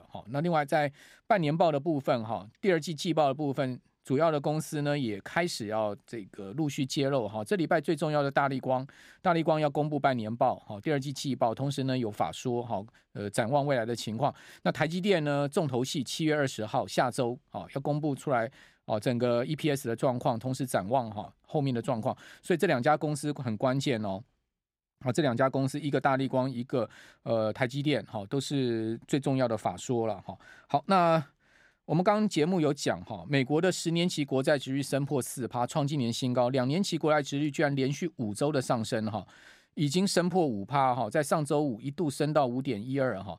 ，哈、哦，那另外在半年报的部分哈、哦，第二季季报的部分。主要的公司呢也开始要这个陆续揭露哈，这礼拜最重要的大力光，大力光要公布半年报哈，第二季季报，同时呢有法说哈，呃展望未来的情况。那台积电呢重头戏七月二十号下周啊要公布出来哦，整个 EPS 的状况，同时展望哈后面的状况，所以这两家公司很关键哦。啊，这两家公司一个大力光，一个呃台积电，哈，都是最重要的法说了哈。好，那。我们刚刚节目有讲哈，美国的十年期国债值率升破四趴，创今年新高；两年期国债值率居然连续五周的上升哈，已经升破五趴哈，在上周五一度升到五点一二哈